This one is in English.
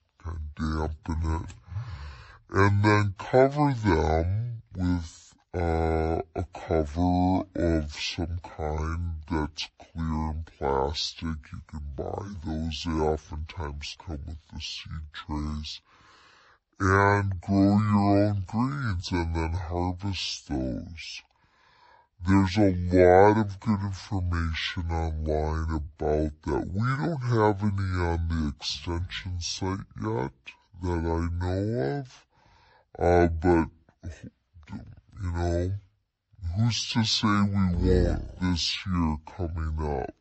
and dampen it. And then cover them with uh, a cover of some kind that's clear and plastic. You can buy those, they oftentimes come with the seed trays. And grow your own greens and then harvest those. There's a lot of good information online about that. We don't have any on the extension site yet that I know of. Uh, but you know, who's to say we won't yeah. this year coming up?